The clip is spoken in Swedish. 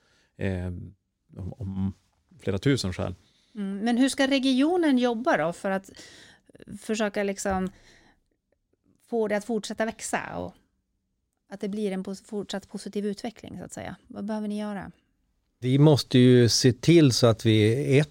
Eh, om, om flera tusen skäl. Mm, men hur ska regionen jobba då för att försöka liksom få det att fortsätta växa och att det blir en po- fortsatt positiv utveckling så att säga? Vad behöver ni göra? Vi måste ju se till så att vi